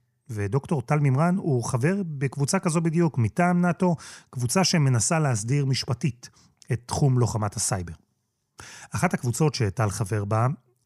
ודוקטור טל מימרן הוא חבר בקבוצה כזו בדיוק, מטעם נאט"ו, קבוצה שמנסה להסדיר משפטית את תחום לוחמת הסייבר. אחת הקבוצות שטל חבר בה,